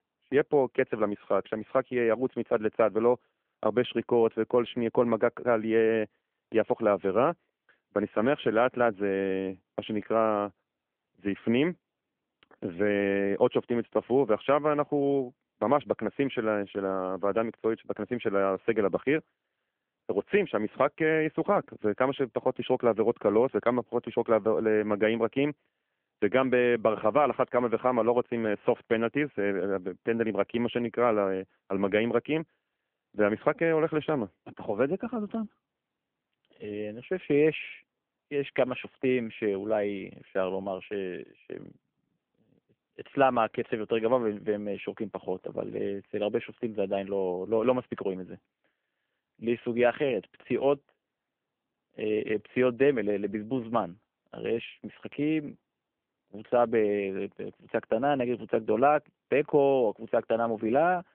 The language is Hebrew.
שיהיה פה קצב למשחק, שהמשחק יהיה ירוץ מצד לצד ולא הרבה שריקות וכל שני, כל מגע קל יהיה יהפוך לעבירה. ואני שמח שלאט לאט זה, מה שנקרא, זה הפנים, ועוד שופטים יצטרפו, ועכשיו אנחנו ממש בכנסים של הוועדה המקצועית, בכנסים של הסגל הבכיר, רוצים שהמשחק ישוחק, וכמה שפחות לשרוק לעבירות קלות, וכמה פחות ישרוק למגעים רכים, וגם ברחבה, על אחת כמה וכמה לא רוצים soft penalties, פנדלים רכים, מה שנקרא, על מגעים רכים, והמשחק הולך לשם. אתה חווה את זה ככה, דותן? אני חושב שיש... יש כמה שופטים שאולי אפשר לומר שהם ש... אצלם הקצב יותר גבוה והם שורקים פחות אבל אצל הרבה שופטים זה עדיין לא לא לא מספיק רואים את זה. בלי סוגיה אחרת פציעות פציעות דמל לבזבוז זמן הרי יש משחקים קבוצה קבוצה קטנה נגד קבוצה גדולה תיקו הקבוצה הקטנה מובילה.